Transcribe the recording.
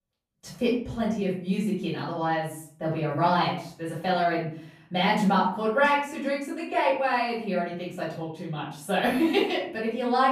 to fit plenty of music in, otherwise, there'll be a riot. There's a fella in Manjumup called Rex who drinks at the gateway and he already thinks I talk too much. So, but if you